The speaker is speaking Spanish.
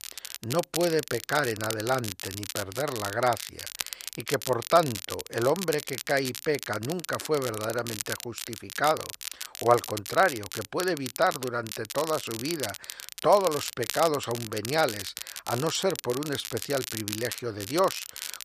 no puede pecar en adelante ni perder la gracia, y que por tanto el hombre que cae y peca nunca fue verdaderamente justificado, o al contrario, que puede evitar durante toda su vida todos los pecados aun veniales, a no ser por un especial privilegio de Dios,